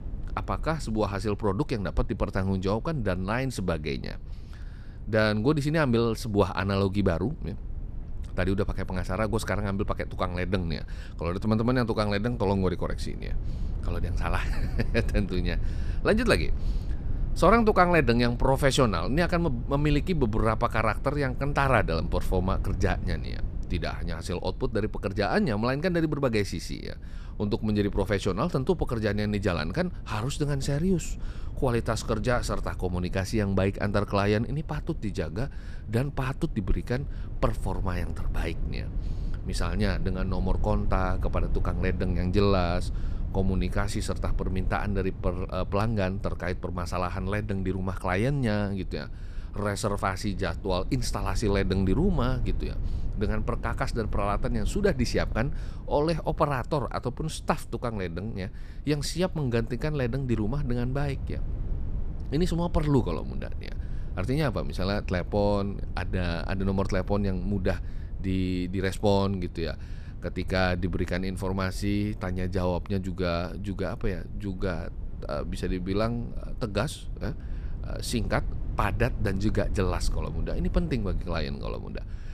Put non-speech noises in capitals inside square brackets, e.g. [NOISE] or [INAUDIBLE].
apakah sebuah hasil produk yang dapat dipertanggungjawabkan dan lain sebagainya. Dan gue di sini ambil sebuah analogi baru. Tadi udah pakai pengasara, gue sekarang ambil pakai tukang ledeng nih. Ya. Kalau ada teman-teman yang tukang ledeng, tolong gue dikoreksi ini ya. Kalau ada yang salah, [TENTUNYA], tentunya. Lanjut lagi. Seorang tukang ledeng yang profesional ini akan memiliki beberapa karakter yang kentara dalam performa kerjanya nih. Ya tidak hanya hasil output dari pekerjaannya melainkan dari berbagai sisi ya. Untuk menjadi profesional tentu pekerjaannya dijalankan harus dengan serius. Kualitas kerja serta komunikasi yang baik antar klien ini patut dijaga dan patut diberikan performa yang terbaiknya. Misalnya dengan nomor kontak kepada tukang ledeng yang jelas, komunikasi serta permintaan dari pelanggan terkait permasalahan ledeng di rumah kliennya gitu ya reservasi jadwal instalasi ledeng di rumah gitu ya dengan perkakas dan peralatan yang sudah disiapkan oleh operator ataupun staf tukang ledengnya yang siap menggantikan ledeng di rumah dengan baik ya ini semua perlu kalau mudahnya artinya apa misalnya telepon ada ada nomor telepon yang mudah di direspon gitu ya ketika diberikan informasi tanya jawabnya juga juga apa ya juga uh, bisa dibilang uh, tegas ya, uh, singkat padat dan juga jelas kalau muda ini penting bagi klien kalau muda